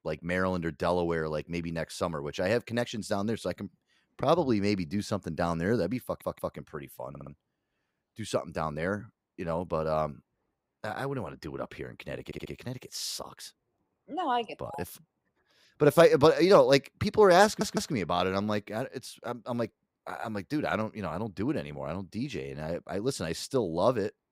like Maryland or Delaware, like maybe next summer. Which I have connections down there, so I can probably maybe do something down there. That'd be fucking pretty fun. Do something down there, you know? But um, I wouldn't want to do it up here in Connecticut. Connecticut sucks. No, I get. But that. if but if i but you know like people are asking me about it i'm like it's I'm, I'm like i'm like dude i don't you know i don't do it anymore i don't dj and i i listen i still love it